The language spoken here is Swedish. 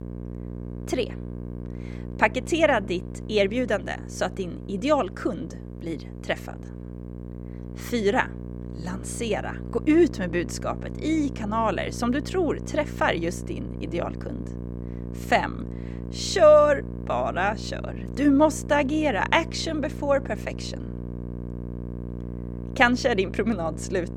3. Paketera ditt erbjudande så att din idealkund blir träffad. 4. Lansera, gå ut med budskapet i kanaler som du tror träffar just din idealkund. 5. Kör bara kör! Du måste agera! Action before perfection! Kanske är din promenad slut